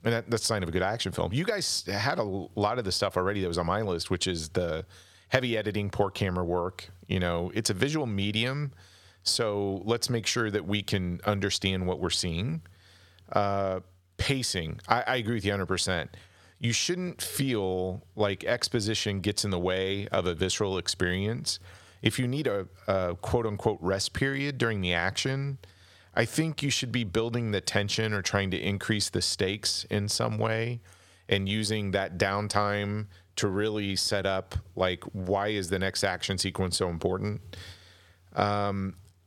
And that, that's a sign of a good action film. You guys had a lot of the stuff already that was on my list, which is the heavy editing, poor camera work. You know, it's a visual medium. So let's make sure that we can understand what we're seeing. Uh, pacing, I, I agree with you 100%. You shouldn't feel like exposition gets in the way of a visceral experience. If you need a, a quote unquote rest period during the action, I think you should be building the tension or trying to increase the stakes in some way and using that downtime to really set up like, why is the next action sequence so important? Um,